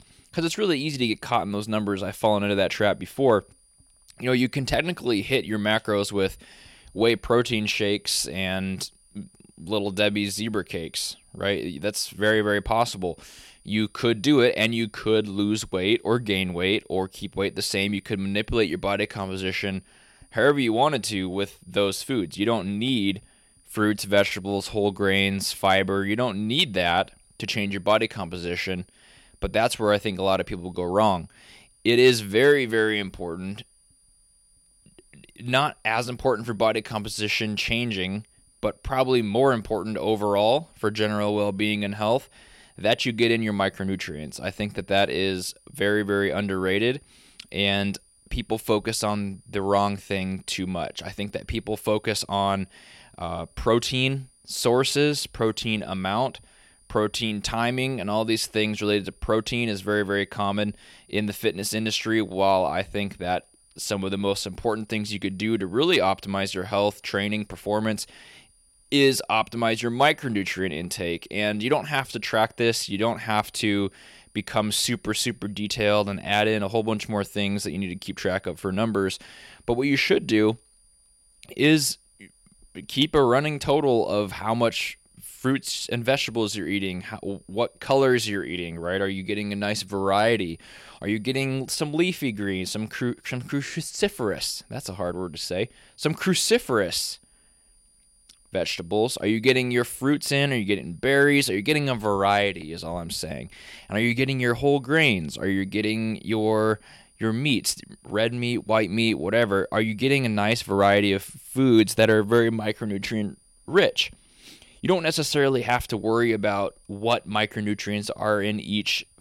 because it's really easy to get caught in those numbers. I've fallen into that trap before. You know, you can technically hit your macros with whey protein shakes and little debbie zebra cakes right that's very very possible you could do it and you could lose weight or gain weight or keep weight the same you could manipulate your body composition however you wanted to with those foods you don't need fruits vegetables whole grains fiber you don't need that to change your body composition but that's where i think a lot of people go wrong it is very very important not as important for body composition changing but probably more important overall for general well being and health, that you get in your micronutrients. I think that that is very, very underrated, and people focus on the wrong thing too much. I think that people focus on uh, protein sources, protein amount, protein timing, and all these things related to protein is very, very common in the fitness industry. While I think that some of the most important things you could do to really optimize your health, training, performance, is optimize your micronutrient intake and you don't have to track this you don't have to become super super detailed and add in a whole bunch more things that you need to keep track of for numbers but what you should do is keep a running total of how much fruits and vegetables you're eating how, what colors you're eating right are you getting a nice variety are you getting some leafy greens some, cru- some cruciferous that's a hard word to say some cruciferous vegetables. Are you getting your fruits in? Are you getting berries? Are you getting a variety is all I'm saying. And are you getting your whole grains? Are you getting your your meats, red meat, white meat, whatever? Are you getting a nice variety of foods that are very micronutrient rich? You don't necessarily have to worry about what micronutrients are in each